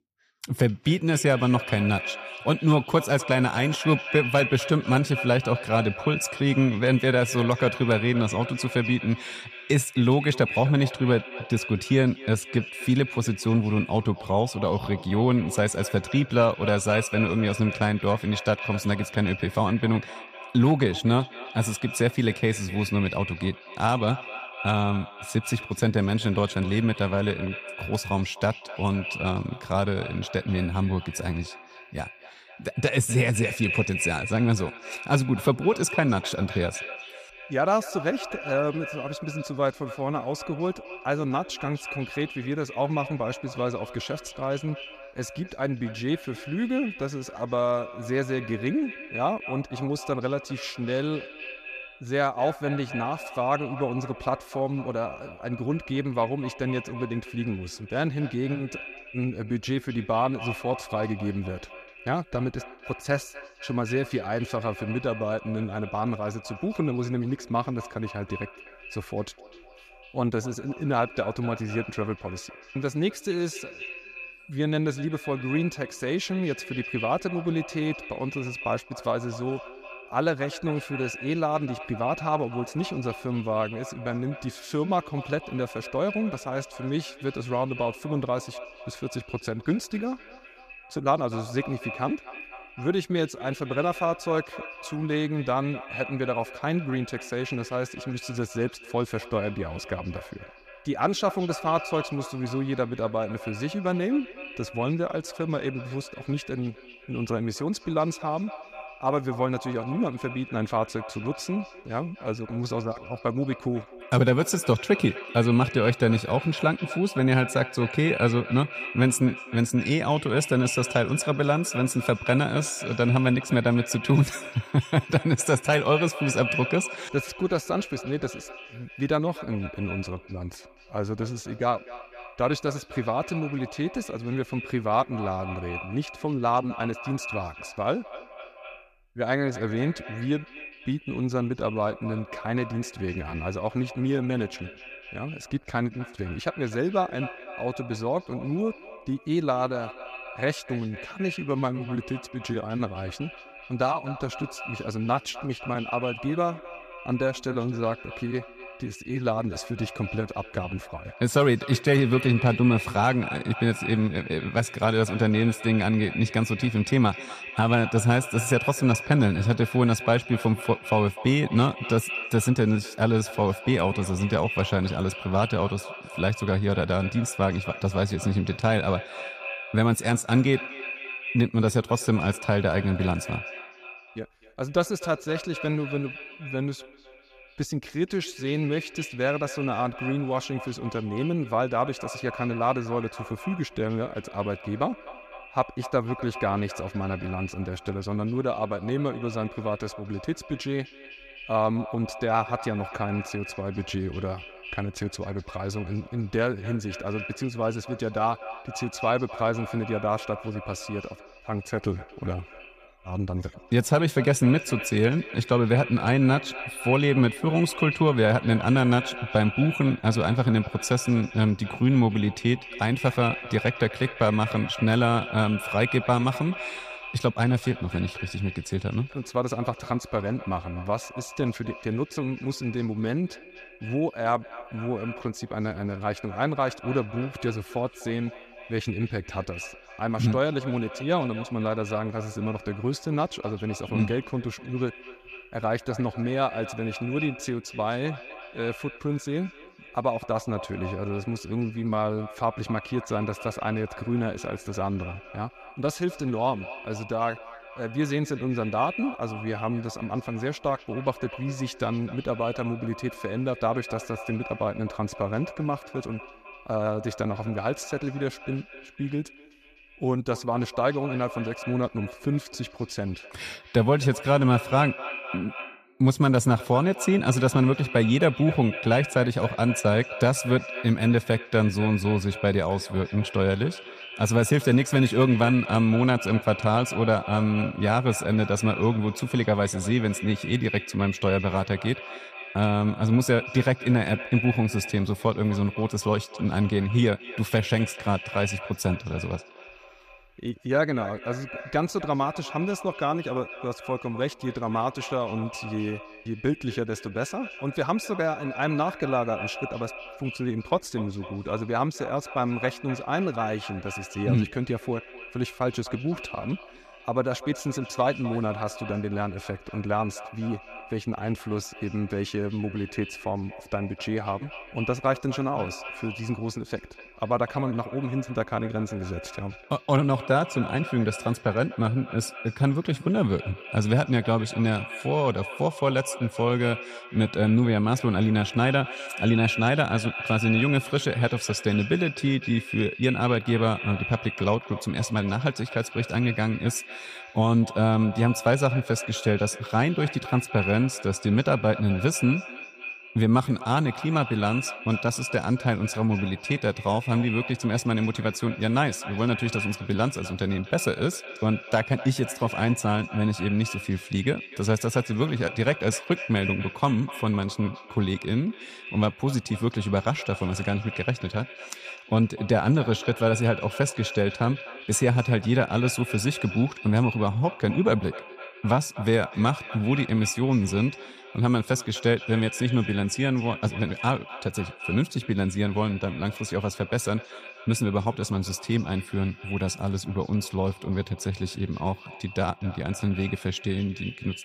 Verbieten ist ja aber noch kein Natsch Und nur kurz als kleiner Einschub, weil bestimmt manche vielleicht auch gerade Puls kriegen, wenn wir da so locker drüber reden, das Auto zu verbieten. Ist logisch, da brauchen wir nicht drüber diskutieren. Es gibt viele Positionen, wo du ein Auto brauchst oder auch Regionen, sei es als Vertriebler oder sei es, wenn du irgendwie aus einem kleinen Dorf in die Stadt kommst und da gibt es keine ÖPV-Anbindung. Logisch, ne? Also es gibt sehr viele Cases, wo es nur mit Auto geht. Aber ähm, 70 Prozent der Menschen in Deutschland leben mittlerweile in Großraumstadt und ähm, gerade in Städten wie in Hamburg gibt es eigentlich, ja. Da, da ist sehr, sehr viel Potenzial, sagen wir so. Also gut, Verbot ist kein Natsch, Andreas. Ja, da hast du recht. Ähm, jetzt habe ich ein bisschen zu weit von vorne ausgeholt. Also Natsch ganz konkret, wie wir das auch machen, beispielsweise auf Geschäftsreisen. Es gibt ein Budget für Flüge, das ist aber sehr, sehr gering. Ja, und ich muss dann relativ schnell sehr aufwendig nachfragen über unsere Plattformen oder einen Grund geben, warum ich denn jetzt unbedingt fliegen muss. Während hingegen ein Budget für die Bahn sofort freigegeben wird. Ja, damit ist der Prozess... Schon mal sehr viel einfacher für einen Mitarbeitenden eine Bahnreise zu buchen. Da muss ich nämlich nichts machen, das kann ich halt direkt sofort tun. Und das ist innerhalb der automatisierten Travel Policy. Und das nächste ist, wir nennen das liebevoll Green Taxation, jetzt für die private Mobilität. Bei uns ist es beispielsweise so, alle Rechnungen für das E-Laden, die ich privat habe, obwohl es nicht unser Firmenwagen ist, übernimmt die Firma komplett in der Versteuerung. Das heißt, für mich wird es roundabout 35 bis 40 Prozent günstiger zu laden, also signifikant. Würde ich mir jetzt ein Verbrennerfahrzeug zulegen, dann hätten wir darauf kein Green Taxation. Das heißt, ich müsste das selbst voll versteuern, die Ausgaben dafür. Die Anschaffung des Fahrzeugs muss sowieso jeder Mitarbeitende für sich übernehmen. Das wollen wir als Firma eben bewusst auch nicht in, in unserer Emissionsbilanz haben. Aber wir wollen natürlich auch niemandem verbieten, ein Fahrzeug zu nutzen. Ja, also man muss auch sagen, auch bei Mobiku, aber da wird es jetzt doch tricky. Also macht ihr euch da nicht auch einen schlanken Fuß, wenn ihr halt sagt, so okay, also ne, wenn es ein, wenn's ein E-Auto ist, dann ist das Teil unserer Bilanz, wenn es ein Verbrenner ist, dann haben wir nichts mehr damit zu tun, dann ist das Teil eures Fußabdruckes. Das ist gut, dass du ansprichst. Nee, das ist wieder noch in, in unserer Bilanz. Also, das ist egal. Dadurch, dass es private Mobilität ist, also wenn wir vom privaten Laden reden, nicht vom Laden eines Dienstwagens, weil, wie eingangs erwähnt, wir bieten unseren Mitarbeitenden keine Dienstwegen an, also auch nicht mir im Management. Ja, es gibt keine Dienstwegen. Ich habe mir selber ein Auto besorgt und nur die E-Lader-Rechnungen kann ich über mein Mobilitätsbudget einreichen und da unterstützt mich, also natscht mich mein Arbeitgeber an der Stelle und sagt, okay, e eh Laden ist für dich komplett abgabenfrei. Sorry, ich stelle hier wirklich ein paar dumme Fragen. Ich bin jetzt eben was gerade das Unternehmensding angeht, nicht ganz so tief im Thema, aber das heißt, das ist ja trotzdem das Pendeln. Ich hatte vorhin das Beispiel vom VFB, ne? Das, das sind ja nicht alles VFB Autos, Das sind ja auch wahrscheinlich alles private Autos, vielleicht sogar hier oder da ein Dienstwagen. Ich das weiß ich jetzt nicht im Detail, aber wenn man es ernst angeht, nimmt man das ja trotzdem als Teil der eigenen Bilanz wahr. Ja. Also das ist tatsächlich, wenn du wenn du wenn es Bisschen kritisch sehen möchtest, wäre das so eine Art Greenwashing fürs Unternehmen, weil dadurch, dass ich ja keine Ladesäule zur Verfügung stelle als Arbeitgeber, habe ich da wirklich gar nichts auf meiner Bilanz an der Stelle, sondern nur der Arbeitnehmer über sein privates Mobilitätsbudget ähm, und der hat ja noch kein CO2-Budget oder keine CO2-Bepreisung in in der Hinsicht. Also, beziehungsweise, es wird ja da, die CO2-Bepreisung findet ja da statt, wo sie passiert, auf dem Tankzettel oder. Dann drin. jetzt habe ich vergessen mitzuzählen. ich glaube, wir hatten einen Nutch vorleben mit führungskultur. wir hatten den anderen Nutch beim buchen. also einfach in den prozessen ähm, die grüne mobilität einfacher, direkter, klickbar machen, schneller ähm, freigebar machen. ich glaube, einer fehlt noch, wenn ich richtig mitgezählt habe, ne? und zwar das einfach transparent machen. was ist denn für die der nutzung? muss in dem moment, wo er, wo er im prinzip eine, eine rechnung einreicht oder bucht, ja sofort sehen, welchen impact hat das? Einmal mhm. steuerlich monetär und da muss man leider sagen, das ist immer noch der größte Nudge. Also wenn ich es auf mhm. meinem Geldkonto spüre, erreicht das noch mehr, als wenn ich nur den CO2-Footprint äh, sehe. Aber auch das natürlich. Also das muss irgendwie mal farblich markiert sein, dass das eine jetzt grüner ist als das andere. Ja? Und das hilft enorm. Also da, äh, wir sehen es in unseren Daten, also wir haben das am Anfang sehr stark beobachtet, wie sich dann Mitarbeitermobilität verändert, dadurch, dass das den Mitarbeitenden transparent gemacht wird und äh, sich dann auch auf dem Gehaltszettel widerspiegelt. Spin- und das war eine Steigerung innerhalb von sechs Monaten um 50 Prozent. Da wollte ich jetzt gerade mal fragen: Muss man das nach vorne ziehen, also dass man wirklich bei jeder Buchung gleichzeitig auch anzeigt, das wird im Endeffekt dann so und so sich bei dir auswirken steuerlich? Also weil es hilft ja nichts, wenn ich irgendwann am Monats-, im Quartals- oder am Jahresende, dass man irgendwo zufälligerweise sehe, wenn es nicht eh direkt zu meinem Steuerberater geht, ähm, also muss ja direkt in der App im Buchungssystem sofort irgendwie so ein rotes Leuchten angehen. Hier, du verschenkst gerade 30 Prozent oder sowas. Ja genau, also ganz so dramatisch haben wir es noch gar nicht, aber du hast vollkommen recht, je dramatischer und je, je bildlicher, desto besser. Und wir haben es sogar in einem nachgelagerten Schritt, aber es funktioniert eben trotzdem so gut. Also wir haben es ja erst beim Rechnungseinreichen, das ich sehe. Hm. Also ich könnte ja vorher völlig Falsches gebucht haben, aber da spätestens im zweiten Monat hast du dann den Lerneffekt und lernst, wie, welchen Einfluss eben welche Mobilitätsformen auf dein Budget haben. Und das reicht dann schon aus für diesen großen Effekt. Aber da kann man nach oben hin, sind da keine Grenzen gesetzt. Und ja. auch da zum Einfügen, das Transparent machen, es kann wirklich Wunder wirken. Also wir hatten ja, glaube ich, in der vor oder vorvorletzten Folge mit ähm, Nuvia Maslow und Alina Schneider. Alina Schneider, also quasi eine junge, frische Head of Sustainability, die für ihren Arbeitgeber, die Public Cloud Group, zum ersten Mal den Nachhaltigkeitsbericht angegangen ist. Und ähm, die haben zwei Sachen festgestellt, dass rein durch die Transparenz, dass die Mitarbeitenden wissen, wir machen A, eine Klimabilanz und das ist der Anteil unserer Mobilität da drauf. Haben die wirklich zum ersten Mal eine Motivation, ja nice, wir wollen natürlich, dass unsere Bilanz als Unternehmen besser ist und da kann ich jetzt drauf einzahlen, wenn ich eben nicht so viel fliege. Das heißt, das hat sie wirklich direkt als Rückmeldung bekommen von manchen Kolleginnen und war positiv wirklich überrascht davon, dass sie gar nicht mitgerechnet hat. Und der andere Schritt war, dass sie halt auch festgestellt haben, bisher hat halt jeder alles so für sich gebucht und wir haben auch überhaupt keinen Überblick was wer macht, wo die Emissionen sind. Und haben dann festgestellt, wenn wir jetzt nicht nur bilanzieren wollen, also wenn wir ah, tatsächlich vernünftig bilanzieren wollen und dann langfristig auch was verbessern, müssen wir überhaupt erstmal ein System einführen, wo das alles über uns läuft und wir tatsächlich eben auch die Daten, die einzelnen Wege verstehen, die